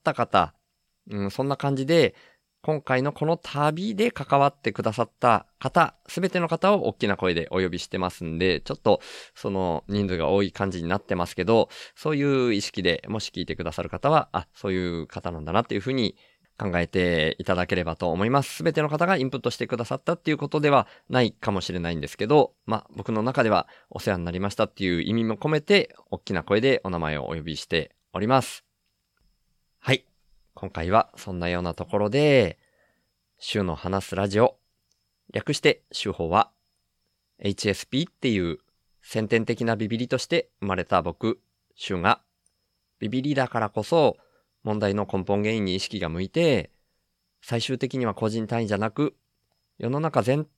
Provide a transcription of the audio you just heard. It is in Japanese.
た方、うん、そんな感じで、今回のこの旅で関わってくださった方、すべての方を大きな声でお呼びしてますんで、ちょっとその人数が多い感じになってますけど、そういう意識でもし聞いてくださる方は、あ、そういう方なんだなっていうふうに考えていただければと思います。すべての方がインプットしてくださったっていうことではないかもしれないんですけど、ま、僕の中ではお世話になりましたっていう意味も込めて、大きな声でお名前をお呼びしております。今回はそんなようなところで、週の話すラジオ、略して週報は、HSP っていう先天的なビビリとして生まれた僕、週が、ビビリだからこそ、問題の根本原因に意識が向いて、最終的には個人単位じゃなく、世の中全